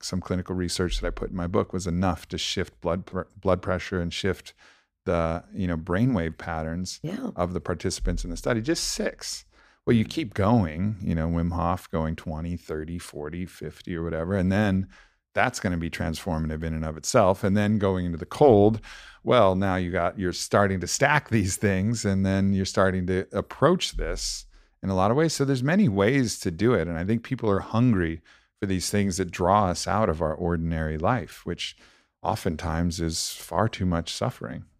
some clinical research that i put in my book was enough to shift blood pr- blood pressure and shift the you know brainwave patterns yeah. of the participants in the study just six well you keep going you know wim hof going 20 30 40 50 or whatever and then that's going to be transformative in and of itself and then going into the cold well now you got you're starting to stack these things and then you're starting to approach this in a lot of ways, so there's many ways to do it. And I think people are hungry for these things that draw us out of our ordinary life, which oftentimes is far too much suffering.